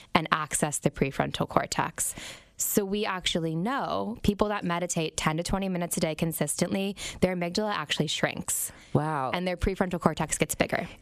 and access the prefrontal cortex. So we actually know people that meditate ten to twenty minutes a day consistently. Their amygdala actually shrinks wow and their prefrontal cortex gets bigger